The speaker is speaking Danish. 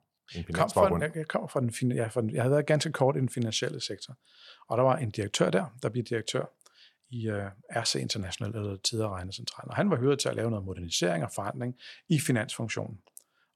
en kom fra, den, jeg, kom fra den, jeg, jeg havde været ganske kort i den finansielle sektor, og der var en direktør der, der blev direktør i uh, RC International, eller tidligere regnede central. Og han var hyret til at lave noget modernisering og forandring i finansfunktionen.